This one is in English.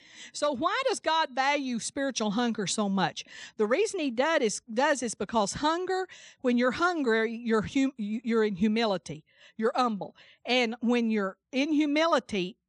So why does God value spiritual hunger so much? The reason He does is, does is because hunger, when you're hungry, you're, hum, you're in humility. You're humble. And when you're in humility,